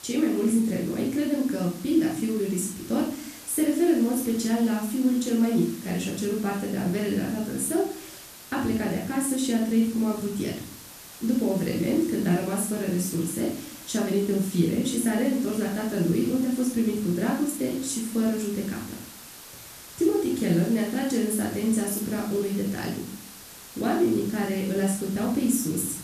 cei mai mulți dintre noi credem că pilda fiului Risipitor se referă în mod special la fiul cel mai mic, care și-a cerut parte de avere de la tatăl său, a plecat de acasă și a trăit cum a vrut el. După o vreme, când a rămas fără resurse, și-a venit în fire și s-a reîntors la tatălui, unde a fost primit cu dragoste și fără judecată. Timothy Keller ne atrage însă atenția asupra unui detaliu. Oamenii care îl ascultau pe Isus